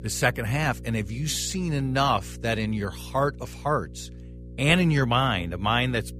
the second half? And have you seen enough that in your heart of hearts, and in your mind, a mind that's